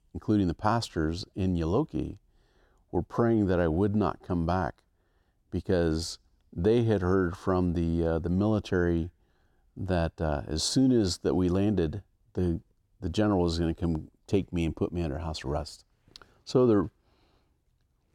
including the pastors in Yoloki, were praying that I would not come back, because they had heard from the uh, the military that uh, as soon as that we landed, the the general was going to come take me and put me under house arrest. So they're